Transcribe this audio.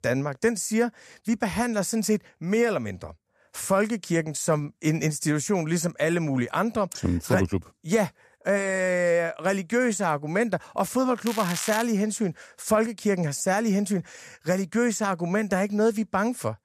Danmark, den siger, vi behandler sådan set mere eller mindre folkekirken som en institution, ligesom alle mulige andre. Som fodboldklub. Re- Ja. Øh, religiøse argumenter. Og fodboldklubber har særlig hensyn. Folkekirken har særlig hensyn. Religiøse argumenter er ikke noget, vi er bange for.